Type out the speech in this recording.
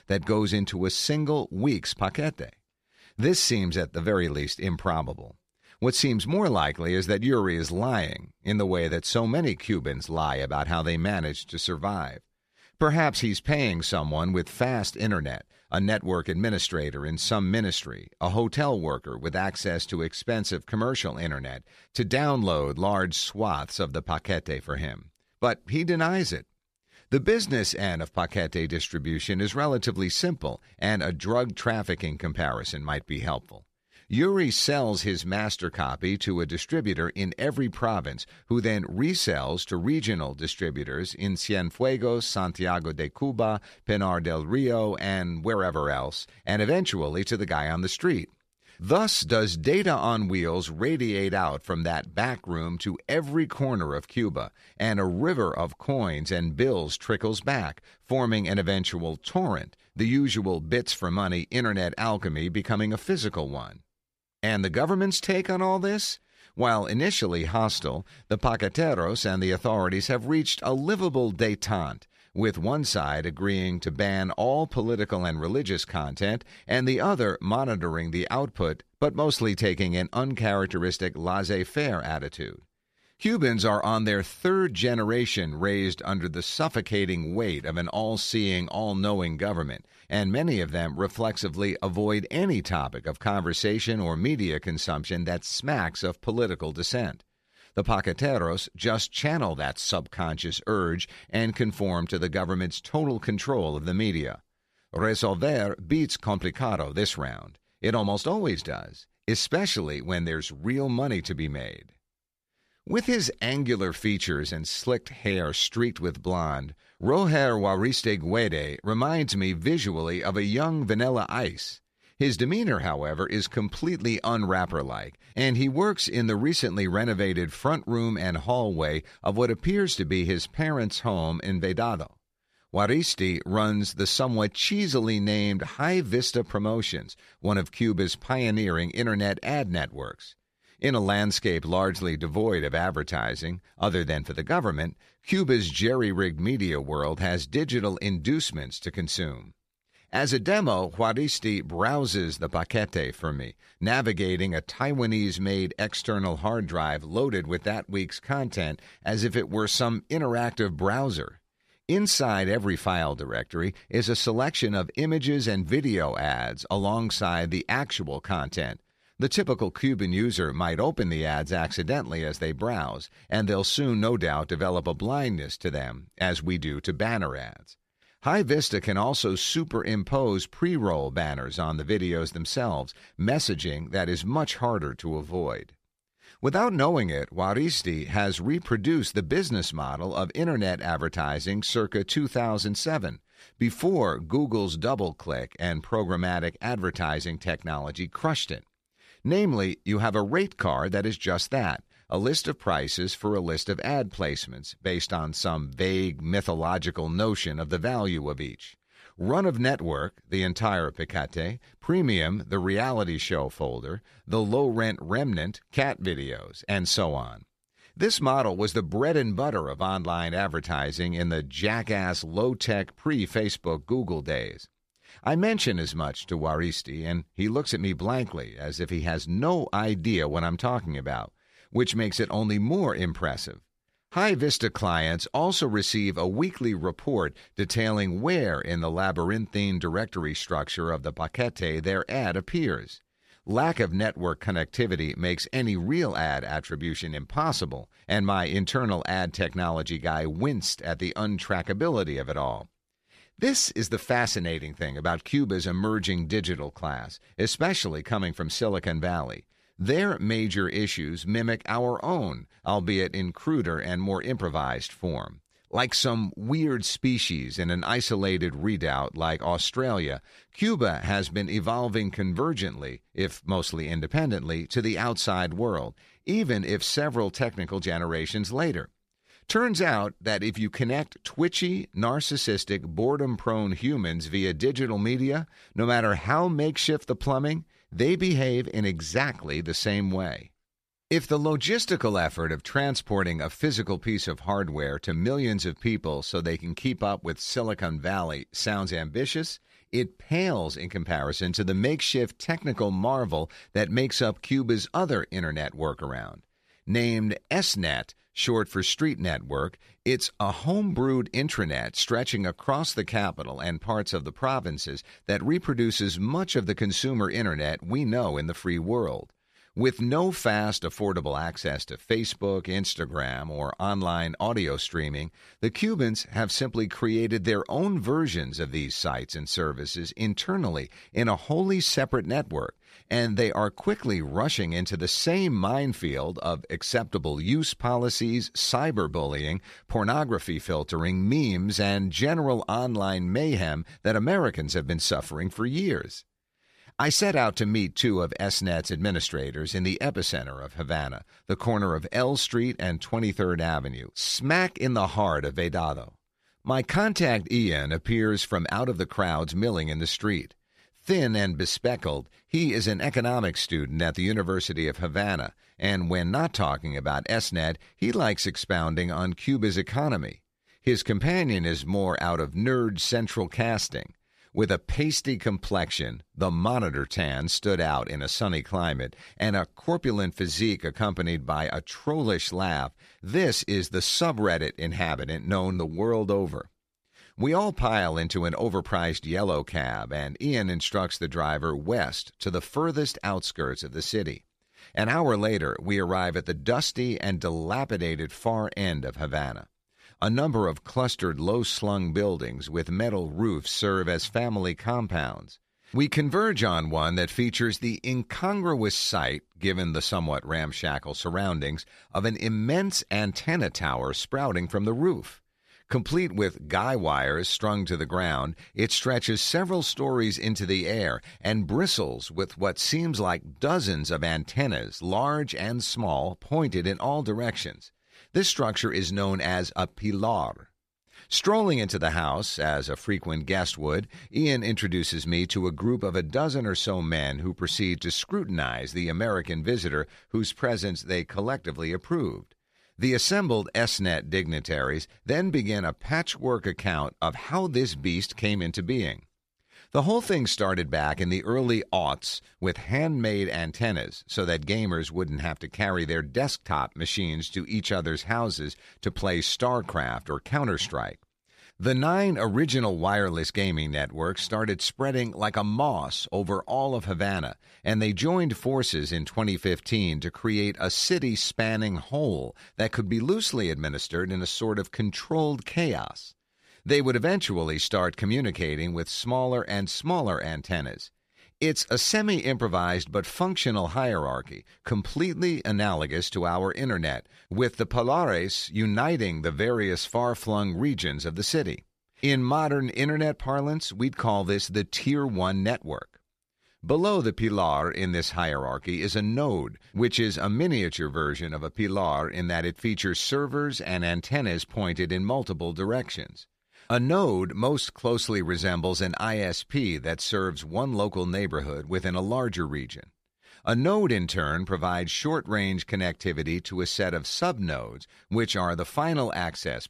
that goes into a single week's paquete this seems at the very least improbable what seems more likely is that yuri is lying in the way that so many cubans lie about how they manage to survive Perhaps he's paying someone with fast internet, a network administrator in some ministry, a hotel worker with access to expensive commercial internet, to download large swaths of the paquete for him. But he denies it. The business end of paquete distribution is relatively simple, and a drug trafficking comparison might be helpful. Yuri sells his master copy to a distributor in every province, who then resells to regional distributors in Cienfuegos, Santiago de Cuba, Pinar del Rio, and wherever else, and eventually to the guy on the street. Thus, does data on wheels radiate out from that back room to every corner of Cuba, and a river of coins and bills trickles back, forming an eventual torrent, the usual bits for money internet alchemy becoming a physical one. And the government's take on all this? While initially hostile, the pacateros and the authorities have reached a livable detente, with one side agreeing to ban all political and religious content, and the other monitoring the output, but mostly taking an uncharacteristic laissez faire attitude. Cubans are on their third generation raised under the suffocating weight of an all-seeing, all-knowing government, and many of them reflexively avoid any topic of conversation or media consumption that smacks of political dissent. The paqueteros just channel that subconscious urge and conform to the government's total control of the media. Resolver beats complicado this round. It almost always does, especially when there's real money to be made. With his angular features and slicked hair streaked with blonde, Roher Wariste Guede reminds me visually of a young vanilla ice. His demeanor, however, is completely unwrapper like, and he works in the recently renovated front room and hallway of what appears to be his parents' home in Vedado. Waristi runs the somewhat cheesily named High Vista Promotions, one of Cuba's pioneering internet ad networks. In a landscape largely devoid of advertising, other than for the government, Cuba's jerry-rigged media world has digital inducements to consume. As a demo, Juaristi browses the paquete for me, navigating a Taiwanese-made external hard drive loaded with that week's content as if it were some interactive browser. Inside every file directory is a selection of images and video ads alongside the actual content the typical cuban user might open the ads accidentally as they browse and they'll soon no doubt develop a blindness to them as we do to banner ads high vista can also superimpose pre-roll banners on the videos themselves messaging that is much harder to avoid without knowing it waristi has reproduced the business model of internet advertising circa 2007 before google's double click and programmatic advertising technology crushed it Namely, you have a rate card that is just that, a list of prices for a list of ad placements based on some vague mythological notion of the value of each. Run of network, the entire Picate, premium, the reality show folder, the low rent remnant, cat videos, and so on. This model was the bread and butter of online advertising in the jackass low-tech pre-Facebook Google days. I mention as much to Waristi and he looks at me blankly as if he has no idea what I'm talking about, which makes it only more impressive. High Vista clients also receive a weekly report detailing where in the labyrinthine directory structure of the paquete their ad appears. Lack of network connectivity makes any real ad attribution impossible, and my internal ad technology guy winced at the untrackability of it all. This is the fascinating thing about Cuba's emerging digital class, especially coming from Silicon Valley. Their major issues mimic our own, albeit in cruder and more improvised form. Like some weird species in an isolated redoubt like Australia, Cuba has been evolving convergently, if mostly independently, to the outside world, even if several technical generations later. Turns out that if you connect twitchy, narcissistic, boredom prone humans via digital media, no matter how makeshift the plumbing, they behave in exactly the same way. If the logistical effort of transporting a physical piece of hardware to millions of people so they can keep up with Silicon Valley sounds ambitious, it pales in comparison to the makeshift technical marvel that makes up Cuba's other internet workaround. Named SNET, short for street network, it's a homebrewed intranet stretching across the capital and parts of the provinces that reproduces much of the consumer internet we know in the free world. With no fast affordable access to Facebook, Instagram, or online audio streaming, the Cubans have simply created their own versions of these sites and services internally in a wholly separate network. And they are quickly rushing into the same minefield of acceptable use policies, cyberbullying, pornography filtering, memes, and general online mayhem that Americans have been suffering for years. I set out to meet two of SNET's administrators in the epicenter of Havana, the corner of L Street and 23rd Avenue, smack in the heart of Vedado. My contact Ian appears from out of the crowds milling in the street. Thin and bespeckled, he is an economics student at the University of Havana, and when not talking about Sned, he likes expounding on Cuba's economy. His companion is more out of nerd central casting, with a pasty complexion, the monitor tan stood out in a sunny climate, and a corpulent physique accompanied by a trollish laugh. This is the subreddit inhabitant known the world over. We all pile into an overpriced yellow cab and Ian instructs the driver west to the furthest outskirts of the city. An hour later, we arrive at the dusty and dilapidated far end of Havana. A number of clustered low slung buildings with metal roofs serve as family compounds. We converge on one that features the incongruous sight, given the somewhat ramshackle surroundings, of an immense antenna tower sprouting from the roof. Complete with guy wires strung to the ground, it stretches several stories into the air and bristles with what seems like dozens of antennas, large and small, pointed in all directions. This structure is known as a pilar. Strolling into the house, as a frequent guest would, Ian introduces me to a group of a dozen or so men who proceed to scrutinize the American visitor whose presence they collectively approved. The assembled SNET dignitaries then began a patchwork account of how this beast came into being. The whole thing started back in the early aughts with handmade antennas so that gamers wouldn't have to carry their desktop machines to each other's houses to play StarCraft or Counter-Strike. The nine original wireless gaming networks started spreading like a moss over all of Havana, and they joined forces in 2015 to create a city-spanning hole that could be loosely administered in a sort of controlled chaos. They would eventually start communicating with smaller and smaller antennas. It's a semi-improvised but functional hierarchy, completely analogous to our internet, with the pilares uniting the various far-flung regions of the city. In modern internet parlance, we'd call this the Tier 1 network. Below the pilar in this hierarchy is a node, which is a miniature version of a pilar in that it features servers and antennas pointed in multiple directions. A node most closely resembles an ISP that serves one local neighborhood within a larger region. A node in turn provides short-range connectivity to a set of subnodes which are the final access